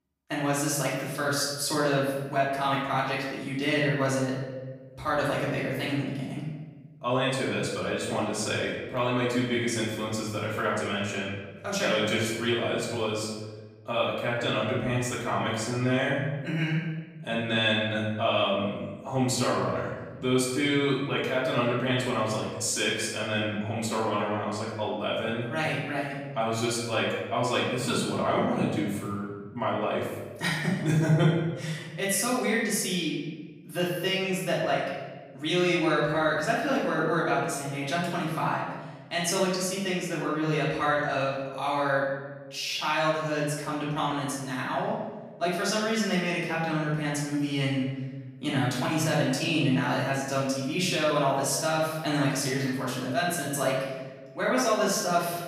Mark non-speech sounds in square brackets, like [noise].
And was this like the first sort of web comic project that you did, or was it? part of, like, a bigger thing in the beginning. I'll answer this, but I just wanted to say probably my two biggest influences that I forgot to mention oh, sure. that I just realized was uh, Captain Underpants, the comics in there, mm-hmm. and then um, Homestar Runner. Those two, like, Captain Underpants when I was, like, six and then Homestar Runner when I was, like, 11. Right, right. I was just, like, I was like, this is what I want to do for my life. [laughs] [laughs] it's so weird to see... The things that like really were a part, because I feel like we're, we're about the same age. I'm 25. And so, like, to see things that were really a part of our childhoods come to prominence now. Like, for some reason, they made a Captain Underpants movie in, you know, 2017, and now it has its own TV show and all this stuff, and then like a series of unfortunate events. And it's like, where was all this stuff